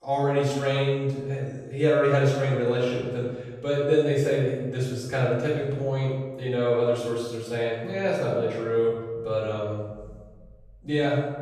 Already strained, he had already had a strained relationship with them, but then they say that this was kind of the tipping point. You know, other sources are saying, Yeah, it's not really true, but um, yeah,